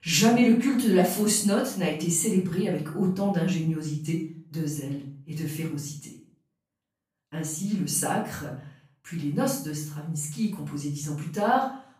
Jamais le culte de la fausse note n'a été célébré avec autant d'ingéniosité, de zèle et de férocité. Ainsi le Sacre puis les noces de Stravinsky, composées dix ans plus tard,